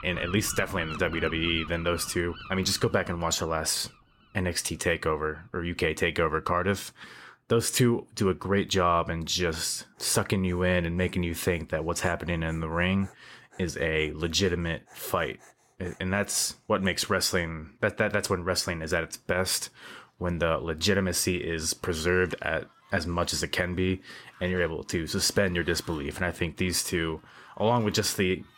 and at least definitely in the WWE than those two. I mean just go back and watch the last NXT takeover or UK takeover Cardiff. Those two do a great job and just sucking you in and making you think that what's happening in the ring is a legitimate fight and that's what makes wrestling that, that that's when wrestling is at its best when the legitimacy is preserved at as much as it can be and you're able to suspend your disbelief and i think these two along with just the,